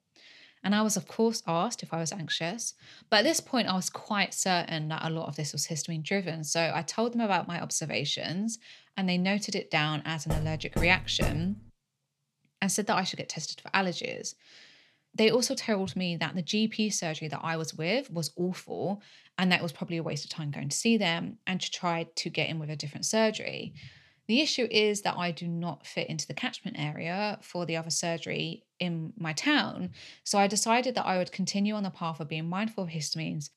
And I was, of course, asked if I was anxious. But at this point, I was quite certain that a lot of this was histamine driven. So I told them about my observations and they noted it down as an allergic reaction and said that I should get tested for allergies. They also told me that the GP surgery that I was with was awful and that it was probably a waste of time going to see them and to try to get in with a different surgery. The issue is that I do not fit into the catchment area for the other surgery in my town so i decided that i would continue on the path of being mindful of histamines